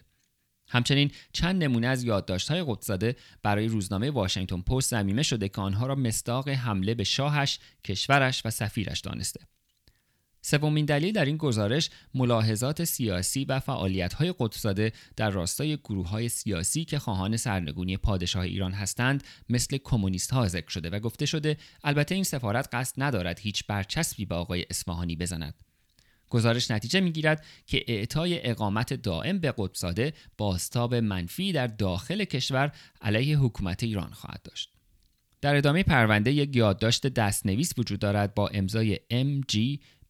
همچنین چند نمونه از یادداشت‌های قدزاده برای روزنامه واشنگتن پست زمیمه شده که آنها را مستاق حمله به شاهش، کشورش و سفیرش دانسته. سومین دلیل در این گزارش ملاحظات سیاسی و فعالیت‌های قدزاده در راستای گروه‌های سیاسی که خواهان سرنگونی پادشاه ایران هستند مثل کمونیست‌ها ذکر شده و گفته شده البته این سفارت قصد ندارد هیچ برچسبی به آقای اصفهانی بزند. گزارش نتیجه میگیرد که اعطای اقامت دائم به قدساده باستاب با منفی در داخل کشور علیه حکومت ایران خواهد داشت. در ادامه پرونده یک یادداشت دستنویس وجود دارد با امضای MG